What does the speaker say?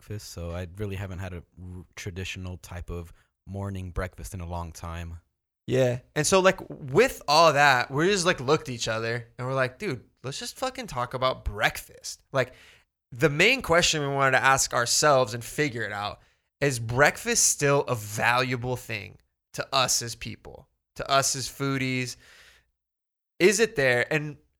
So I really haven't had a r- traditional type of morning breakfast in a long time, yeah. And so like with all that, we just like looked at each other and we're like, dude, let's just fucking talk about breakfast. Like the main question we wanted to ask ourselves and figure it out, is breakfast still a valuable thing to us as people, to us as foodies? is it there and